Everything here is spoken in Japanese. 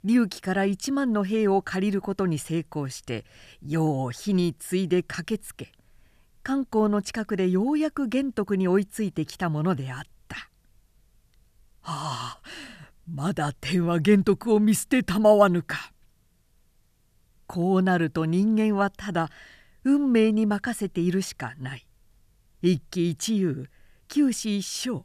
隆起から一万の兵を借りることに成功して要を火に継いで駆けつけ観光の近くでようやく玄徳に追いついてきたものであった、はああまだ天は玄徳を見捨てたまわぬか。こうなると人間はただ運命に任せているしかない。一喜一憂、九死一生